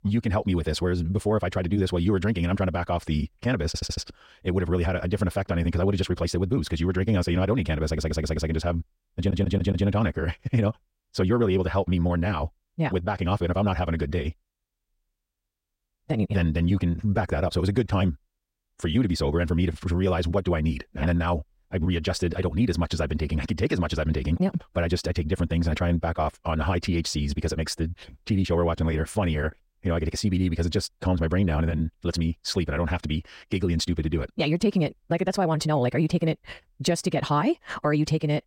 you can help me with this whereas before if i tried to do this while you were drinking and i'm trying to back off the cannabis it would have really had a, a different effect on anything cuz i would have just replaced it with booze cuz you were drinking i'll say you know i don't need cannabis i can just have a gin and tonic or you know so you're really able to help me more now yeah with backing off it and if i'm not having a good day then you, yeah. then then you can back that up so it was a good time for you to be sober and for me to f- realize what do I need yeah. and then now I've readjusted I don't need as much as I've been taking I could take as much as I've been taking Yeah, but I just I take different things and I try and back off on the high THCs because it makes the TV show we're watching later funnier you know I could take a CBD because it just calms my brain down and then lets me sleep and I don't have to be giggly and stupid to do it yeah you're taking it like that's why i wanted to know like are you taking it just to get high or are you taking it